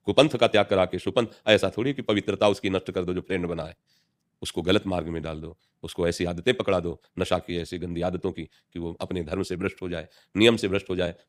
कुपंथ का त्याग करा के सुपंथ ऐसा थोड़ी कि पवित्रता उसकी नष्ट कर दो जो फ्रेंड बना है उसको गलत मार्ग में डाल दो उसको ऐसी आदतें पकड़ा दो नशा की ऐसी गंदी आदतों की कि वो अपने धर्म से भ्रष्ट हो जाए नियम से भ्रष्ट हो जाए